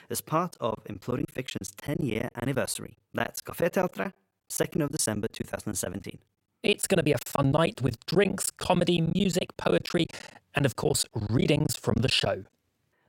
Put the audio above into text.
as part of Imploding Fiction's 10 year anniversary. That's Café Teatre. 2nd of December 2017. It's going to be a fun night with drinks, comedy, music, poetry, and of course, readings from the show.